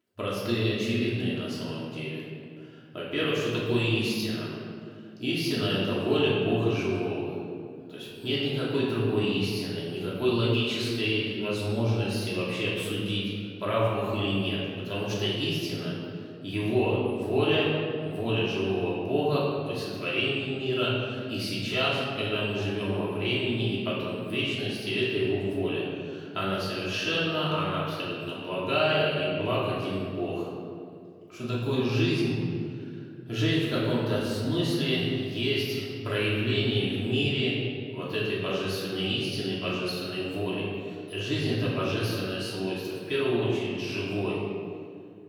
простые и очевидные на самом деле. Во-первых, что такое истина? Истина – это воля Бога Живого. То есть нет никакой другой истины, никакой логической возможности вообще обсудить, прав Бог или нет. Потому что истина – его воля, воля живого Бога при сотворении мира. И сейчас, когда мы живем во времени и потом в вечности, это его воля. Она совершенна, она абсолютно благая, и благ один Бог. Что такое да. жизнь? Жизнь в каком-то смысле есть проявление в мире вот этой божественной истины, божественной воли. Жизнь это божественное свойство, в первую очередь живой.